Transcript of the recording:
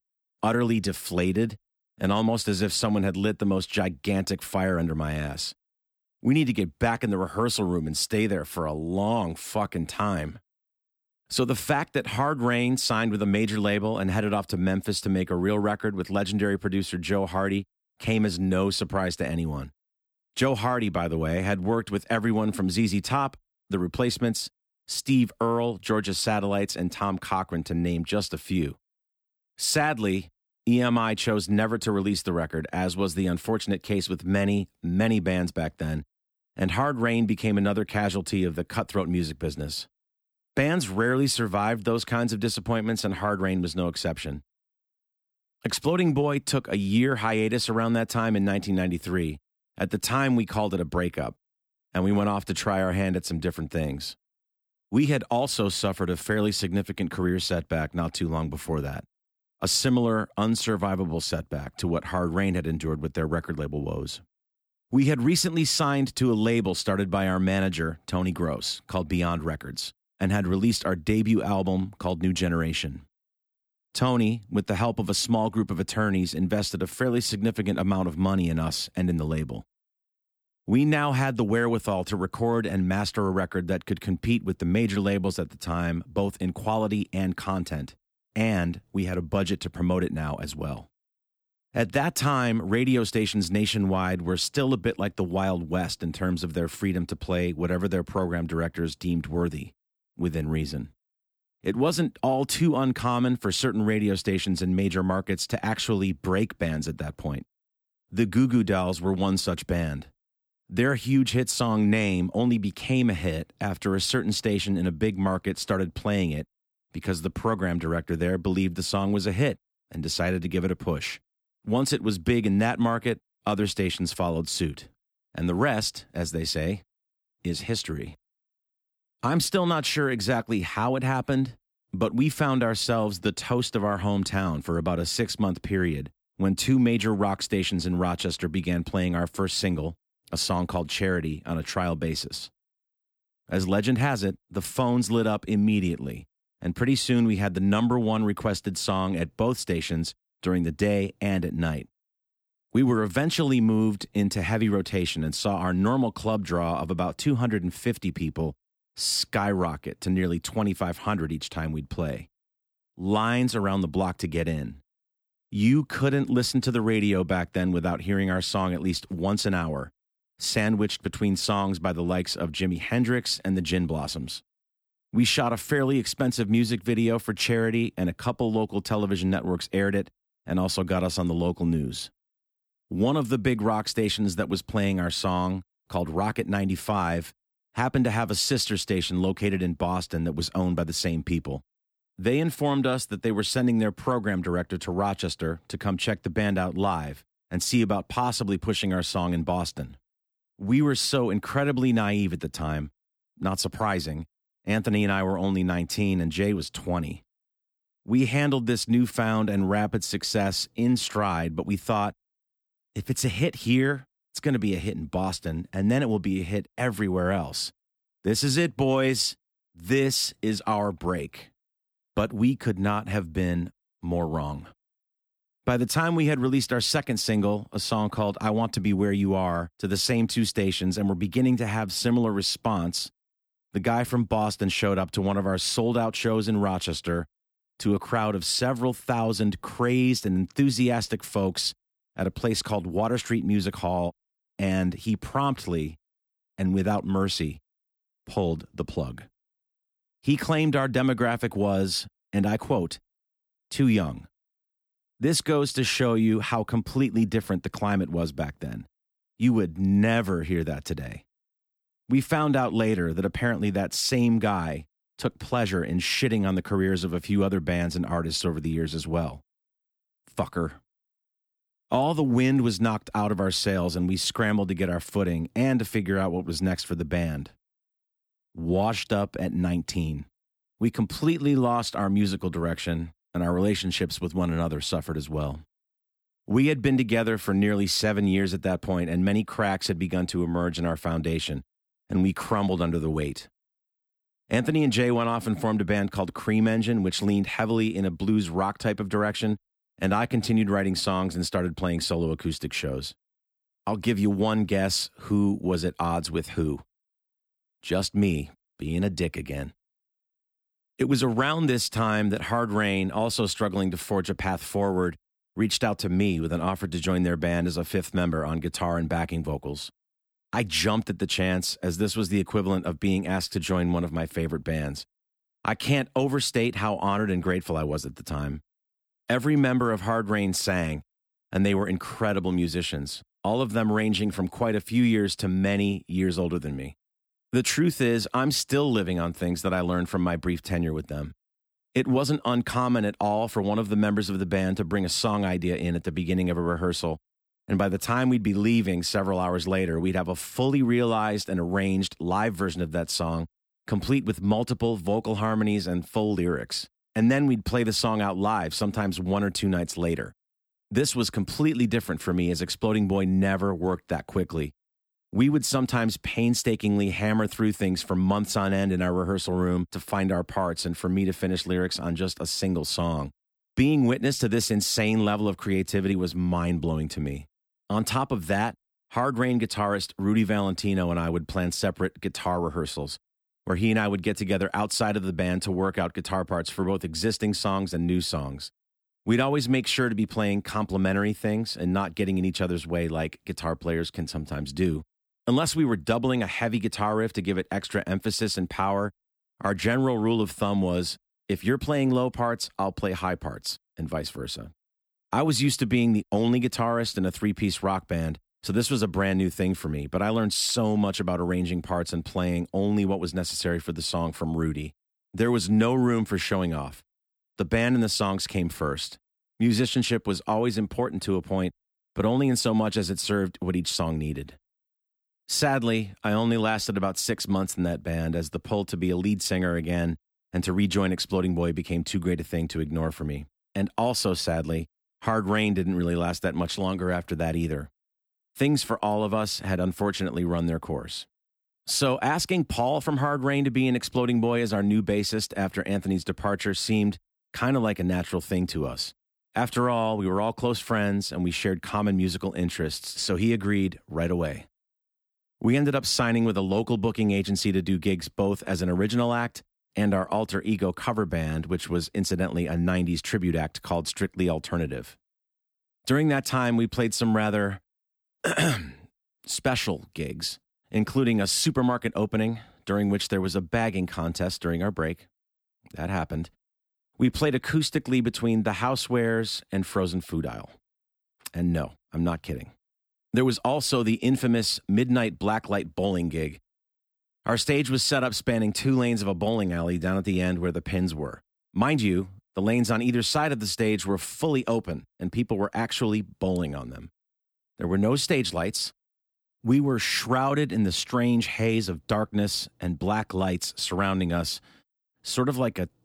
utterly deflated and almost as if someone had lit the most gigantic fire under my ass. We need to get back in the rehearsal room and stay there for a long fucking time. So the fact that Hard Rain signed with a major label and headed off to Memphis to make a real record with legendary producer Joe Hardy came as no surprise to anyone. Joe Hardy by the way had worked with everyone from ZZ Top, The Replacements, Steve Earle, Georgia Satellites and Tom Cochrane to name just a few. Sadly, EMI chose never to release the record as was the unfortunate case with many, many bands back then, and Hard Rain became another casualty of the cutthroat music business. Bands rarely survived those kinds of disappointments, and Hard Rain was no exception. Exploding Boy took a year hiatus around that time in 1993. At the time, we called it a breakup, and we went off to try our hand at some different things. We had also suffered a fairly significant career setback not too long before that, a similar, unsurvivable setback to what Hard Rain had endured with their record label woes. We had recently signed to a label started by our manager, Tony Gross, called Beyond Records and had released our debut album called New Generation. Tony, with the help of a small group of attorneys, invested a fairly significant amount of money in us and in the label. We now had the wherewithal to record and master a record that could compete with the major labels at the time, both in quality and content, and we had a budget to promote it now as well. At that time, radio stations nationwide were still a bit like the Wild West in terms of their freedom to play whatever their program directors deemed worthy. Within reason. It wasn't all too uncommon for certain radio stations in major markets to actually break bands at that point. The Goo Goo Dolls were one such band. Their huge hit song name only became a hit after a certain station in a big market started playing it because the program director there believed the song was a hit and decided to give it a push. Once it was big in that market, other stations followed suit. And the rest, as they say, is history. I'm still not sure exactly how it happened, but we found ourselves the toast of our hometown for about a six month period when two major rock stations in Rochester began playing our first single, a song called Charity, on a trial basis. As legend has it, the phones lit up immediately, and pretty soon we had the number one requested song at both stations during the day and at night. We were eventually moved into heavy rotation and saw our normal club draw of about 250 people. Skyrocket to nearly 2,500 each time we'd play. Lines around the block to get in. You couldn't listen to the radio back then without hearing our song at least once an hour, sandwiched between songs by the likes of Jimi Hendrix and the Gin Blossoms. We shot a fairly expensive music video for charity, and a couple local television networks aired it and also got us on the local news. One of the big rock stations that was playing our song, called Rocket 95, Happened to have a sister station located in Boston that was owned by the same people. They informed us that they were sending their program director to Rochester to come check the band out live and see about possibly pushing our song in Boston. We were so incredibly naive at the time. Not surprising, Anthony and I were only 19 and Jay was 20. We handled this newfound and rapid success in stride, but we thought, if it's a hit here, Going to be a hit in Boston, and then it will be a hit everywhere else. This is it, boys. This is our break. But we could not have been more wrong. By the time we had released our second single, a song called I Want to Be Where You Are, to the same two stations and were beginning to have similar response, the guy from Boston showed up to one of our sold out shows in Rochester to a crowd of several thousand crazed and enthusiastic folks at a place called Water Street Music Hall. And he promptly and without mercy pulled the plug. He claimed our demographic was, and I quote, too young. This goes to show you how completely different the climate was back then. You would never hear that today. We found out later that apparently that same guy took pleasure in shitting on the careers of a few other bands and artists over the years as well. Fucker. All the wind was knocked out of our sails and we scrambled to get our footing and to figure out what was next for the band. Washed up at 19, we completely lost our musical direction and our relationships with one another suffered as well. We had been together for nearly seven years at that point and many cracks had begun to emerge in our foundation and we crumbled under the weight. Anthony and Jay went off and formed a band called Cream Engine, which leaned heavily in a blues rock type of direction. And I continued writing songs and started playing solo acoustic shows. I'll give you one guess who was at odds with who. Just me being a dick again. It was around this time that Hard Rain, also struggling to forge a path forward, reached out to me with an offer to join their band as a fifth member on guitar and backing vocals. I jumped at the chance, as this was the equivalent of being asked to join one of my favorite bands. I can't overstate how honored and grateful I was at the time. Every member of Hard Rain sang, and they were incredible musicians, all of them ranging from quite a few years to many years older than me. The truth is, I'm still living on things that I learned from my brief tenure with them. It wasn't uncommon at all for one of the members of the band to bring a song idea in at the beginning of a rehearsal, and by the time we'd be leaving several hours later, we'd have a fully realized and arranged live version of that song, complete with multiple vocal harmonies and full lyrics. And then we'd play the song out live, sometimes one or two nights later. This was completely different for me, as Exploding Boy never worked that quickly. We would sometimes painstakingly hammer through things for months on end in our rehearsal room to find our parts and for me to finish lyrics on just a single song. Being witness to this insane level of creativity was mind blowing to me. On top of that, Hard Rain guitarist Rudy Valentino and I would plan separate guitar rehearsals where he and i would get together outside of the band to work out guitar parts for both existing songs and new songs we'd always make sure to be playing complementary things and not getting in each other's way like guitar players can sometimes do unless we were doubling a heavy guitar riff to give it extra emphasis and power our general rule of thumb was if you're playing low parts i'll play high parts and vice versa i was used to being the only guitarist in a three-piece rock band so, this was a brand new thing for me, but I learned so much about arranging parts and playing only what was necessary for the song from Rudy. There was no room for showing off. The band and the songs came first. Musicianship was always important to a point, but only in so much as it served what each song needed. Sadly, I only lasted about six months in that band as the pull to be a lead singer again and to rejoin Exploding Boy became too great a thing to ignore for me. And also, sadly, Hard Rain didn't really last that much longer after that either. Things for all of us had unfortunately run their course. So, asking Paul from Hard Rain to be an exploding boy as our new bassist after Anthony's departure seemed kind of like a natural thing to us. After all, we were all close friends and we shared common musical interests, so he agreed right away. We ended up signing with a local booking agency to do gigs both as an original act and our alter ego cover band, which was incidentally a 90s tribute act called Strictly Alternative. During that time, we played some rather Special gigs, including a supermarket opening during which there was a bagging contest during our break. That happened. We played acoustically between the housewares and frozen food aisle. And no, I'm not kidding. There was also the infamous midnight blacklight bowling gig. Our stage was set up spanning two lanes of a bowling alley down at the end where the pins were. Mind you, the lanes on either side of the stage were fully open and people were actually bowling on them. There were no stage lights. We were shrouded in the strange haze of darkness and black lights surrounding us, sort of like a